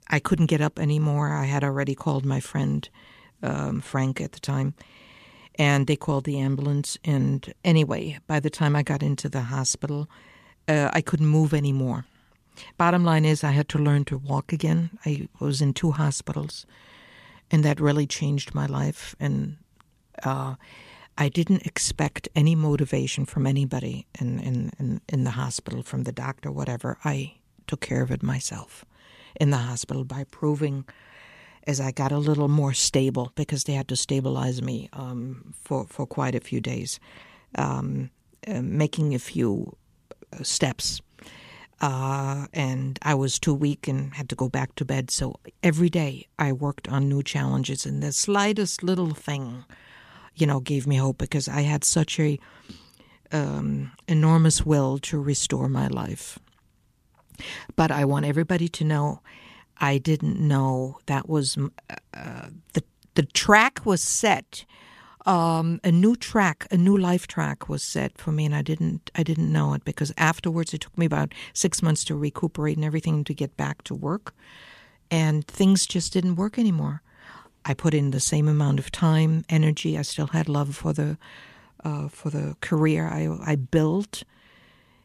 um, I couldn't get up anymore. I had already called my friend um, Frank at the time, and they called the ambulance. And anyway, by the time I got into the hospital, uh, I couldn't move anymore. Bottom line is, I had to learn to walk again. I was in two hospitals, and that really changed my life. And. Uh, I didn't expect any motivation from anybody in in, in in the hospital, from the doctor, whatever. I took care of it myself, in the hospital, by proving, as I got a little more stable, because they had to stabilize me um, for for quite a few days, um, uh, making a few steps, uh, and I was too weak and had to go back to bed. So every day I worked on new challenges, and the slightest little thing. You know, gave me hope because I had such a um, enormous will to restore my life. But I want everybody to know, I didn't know that was uh, the the track was set. Um, a new track, a new life track was set for me, and I didn't I didn't know it because afterwards it took me about six months to recuperate and everything to get back to work, and things just didn't work anymore. I put in the same amount of time, energy. I still had love for the uh, for the career I, I built,